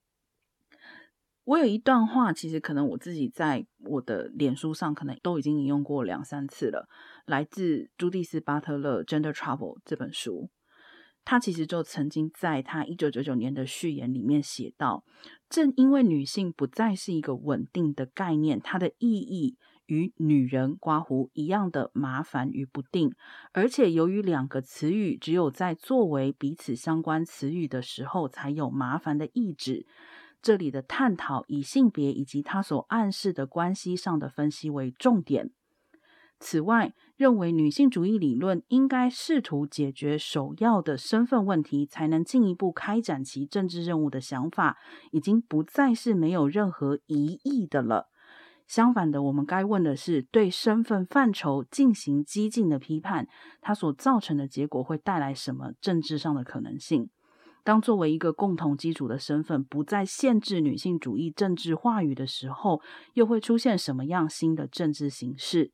。我有一段话，其实可能我自己在我的脸书上可能都已经引用过两三次了，来自朱迪斯·巴特勒《Gender Trouble》这本书。他其实就曾经在他一九九九年的序言里面写到：“正因为女性不再是一个稳定的概念，它的意义与女人刮胡一样的麻烦与不定。而且由于两个词语只有在作为彼此相关词语的时候才有麻烦的意志，这里的探讨以性别以及它所暗示的关系上的分析为重点。”此外，认为女性主义理论应该试图解决首要的身份问题，才能进一步开展其政治任务的想法，已经不再是没有任何疑义的了。相反的，我们该问的是：对身份范畴进行激进的批判，它所造成的结果会带来什么政治上的可能性？当作为一个共同基础的身份不再限制女性主义政治话语的时候，又会出现什么样新的政治形式？